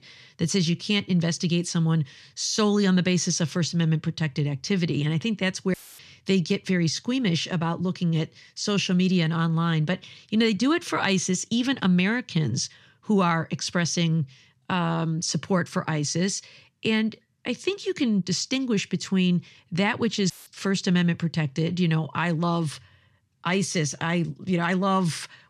that says you can't investigate someone solely on the basis of First Amendment protected activity. And I think that's where they get very squeamish about looking at social media and online. But, you know, they do it for ISIS, even Americans who are expressing um, support for ISIS and i think you can distinguish between that which is first amendment protected you know i love isis i you know i love